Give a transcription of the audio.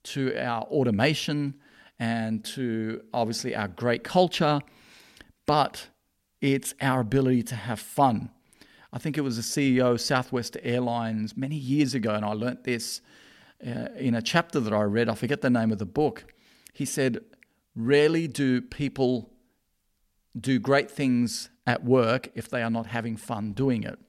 to our automation and to obviously our great culture, but it's our ability to have fun. I think it was a CEO of Southwest Airlines many years ago, and I learned this uh, in a chapter that I read, I forget the name of the book, he said, Rarely do people do great things at work if they are not having fun doing it.